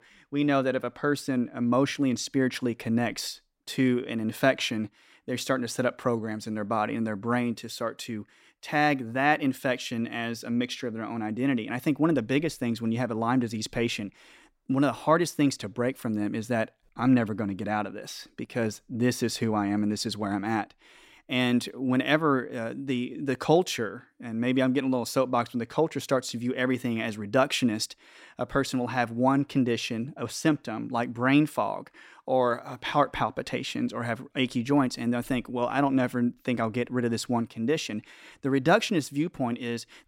we know that if a person emotionally and spiritually connects, to an infection they're starting to set up programs in their body and their brain to start to tag that infection as a mixture of their own identity and i think one of the biggest things when you have a lyme disease patient one of the hardest things to break from them is that i'm never going to get out of this because this is who i am and this is where i'm at and whenever uh, the the culture and maybe i'm getting a little soapbox when the culture starts to view everything as reductionist a person will have one condition of symptom like brain fog or uh, heart palpitations, or have achy joints, and they'll think, Well, I don't never think I'll get rid of this one condition. The reductionist viewpoint is